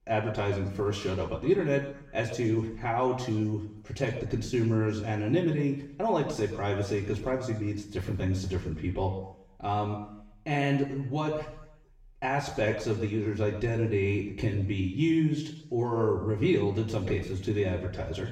advertising first showed up on the internet, as to how to protect the consumer's anonymity. I don't like to say privacy because privacy means different things to different people, um, and what aspects of the user's identity can be used or revealed in some cases to the advertiser.